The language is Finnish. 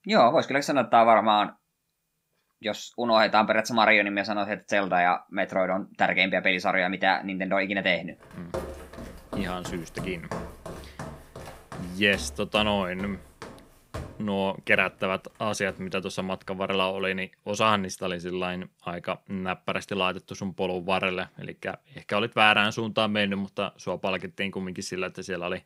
Joo, voisi kyllä sanoa, tämä varmaan jos unohdetaan periaatteessa Mario, niin minä sanoisin, että Zelda ja Metroid on tärkeimpiä pelisarjoja, mitä Nintendo on ikinä tehnyt. Mm. Ihan syystäkin. Jes, tota noin. Nuo kerättävät asiat, mitä tuossa matkan varrella oli, niin osahan niistä oli aika näppärästi laitettu sun polun varrelle. Eli ehkä olit väärään suuntaan mennyt, mutta sua palkittiin kumminkin sillä, että siellä oli